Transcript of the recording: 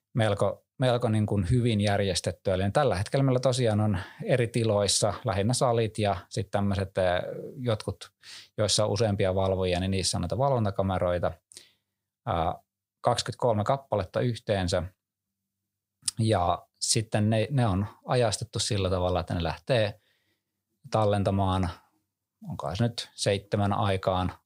melko, melko niin kuin hyvin järjestettyä. Eli niin tällä hetkellä meillä tosiaan on eri tiloissa lähinnä salit ja sitten tämmöiset jotkut, joissa on useampia valvojia, niin niissä on näitä valvontakameroita. 23 kappaletta yhteensä ja sitten ne, ne on ajastettu sillä tavalla, että ne lähtee tallentamaan, onko se nyt seitsemän aikaan